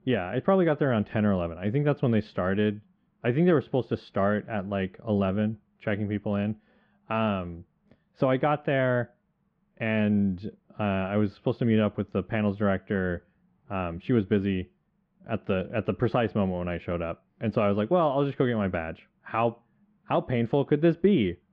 yeah i probably got there around 10 or 11. I think that's when they started i think they were supposed to start at like 11 checking people in um so I got there, and uh, I was supposed to meet up with the panels director. Um, she was busy at the at the precise moment when I showed up, and so I was like, "Well, I'll just go get my badge." How how painful could this be?